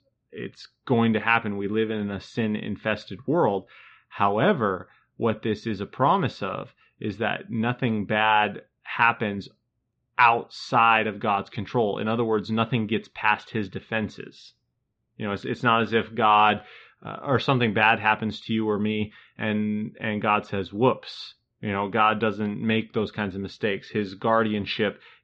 it's going to happen. We live in a sin infested world. However, what this is a promise of is that nothing bad happens outside of God's control. In other words, nothing gets past his defenses. You know, it's, it's not as if God uh, or something bad happens to you or me and, and God says, whoops. You know, God doesn't make those kinds of mistakes. His guardianship